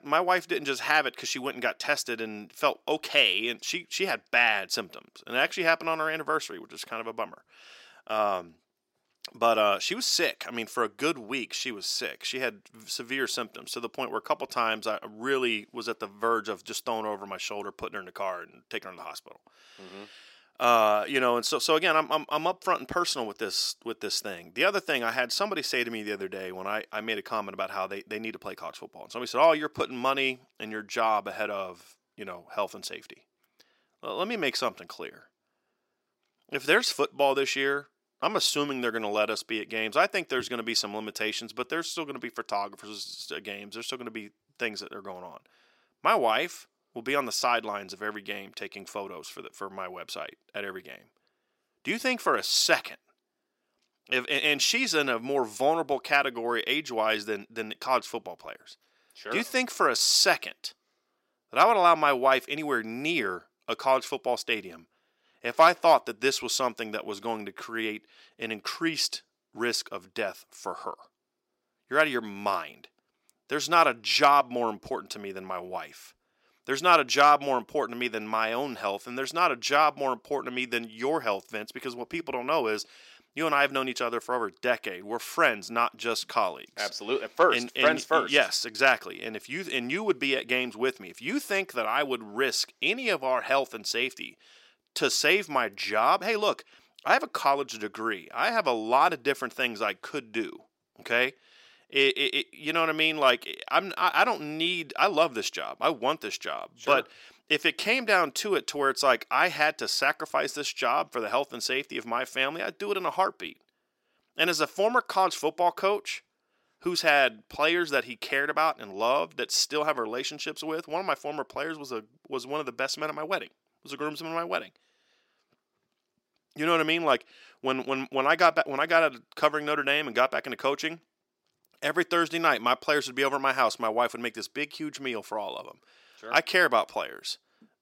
my wife didn't just have it because she went and got tested and felt okay, and she she had bad symptoms. And it actually happened on her anniversary, which is kind of a bummer. Um, but uh, she was sick. I mean, for a good week, she was sick. She had severe symptoms to the point where a couple times I really was at the verge of just throwing her over my shoulder, putting her in the car, and taking her to the hospital. Mm-hmm. Uh, you know, and so, so again, I'm, I'm I'm upfront and personal with this with this thing. The other thing I had somebody say to me the other day when I, I made a comment about how they, they need to play college football, and somebody said, "Oh, you're putting money and your job ahead of you know health and safety." Well, let me make something clear. If there's football this year, I'm assuming they're going to let us be at games. I think there's going to be some limitations, but there's still going to be photographers at games. There's still going to be things that are going on. My wife. Will be on the sidelines of every game, taking photos for the for my website at every game. Do you think for a second, if and she's in a more vulnerable category age wise than than college football players? Sure. Do you think for a second that I would allow my wife anywhere near a college football stadium if I thought that this was something that was going to create an increased risk of death for her? You're out of your mind. There's not a job more important to me than my wife. There's not a job more important to me than my own health and there's not a job more important to me than your health Vince because what people don't know is you and I've known each other for over a decade we're friends not just colleagues absolutely at first and, and, friends and, first yes exactly and if you and you would be at games with me if you think that I would risk any of our health and safety to save my job hey look I have a college degree I have a lot of different things I could do okay it, it, it, you know what I mean? Like I'm, I don't need, I love this job. I want this job, sure. but if it came down to it to where it's like, I had to sacrifice this job for the health and safety of my family, I'd do it in a heartbeat. And as a former college football coach, who's had players that he cared about and loved that still have relationships with one of my former players was a, was one of the best men at my wedding. was a groomsman at my wedding. You know what I mean? Like when, when, when I got back, when I got out of covering Notre Dame and got back into coaching, Every Thursday night, my players would be over at my house. My wife would make this big, huge meal for all of them. Sure. I care about players.